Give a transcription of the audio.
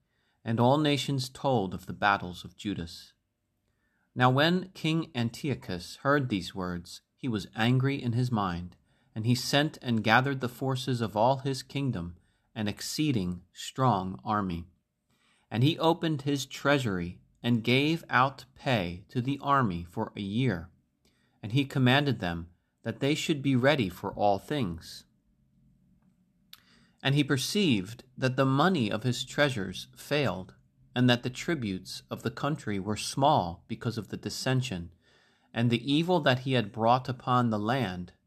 and all nations told of the battles of Judas. Now when King Antiochus heard these words, he was angry in his mind, and he sent and gathered the forces of all his kingdom, an exceeding strong army. And he opened his treasury and gave out pay to the army for a year and he commanded them that they should be ready for all things and he perceived that the money of his treasures failed and that the tributes of the country were small because of the dissension and the evil that he had brought upon the land